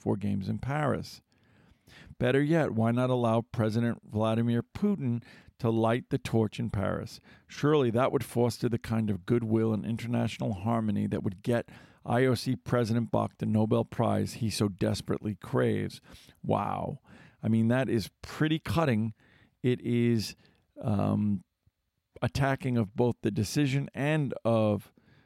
Games in Paris? Better yet, why not allow President Vladimir Putin to light the torch in Paris? Surely that would foster the kind of goodwill and international harmony that would get IOC President Bach the Nobel Prize he so desperately craves. Wow. I mean, that is pretty cutting. It is. Um, Attacking of both the decision and of